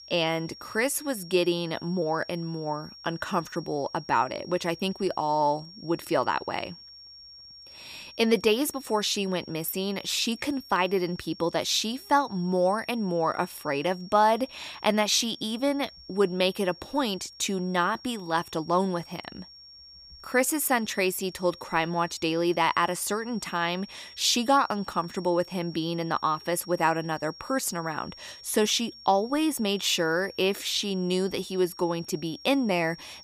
And Chris was getting more and more uncomfortable about it, which I think we all would feel that way. In the days before she went missing, she confided in people that she felt more and more afraid of Bud and that she even would make it a point to not be left alone with him. Chris's son Tracy told Crime Watch Daily that at a certain time, she got uncomfortable with him being in the office without another person around. So she always made sure, if she knew that he was going to be in there,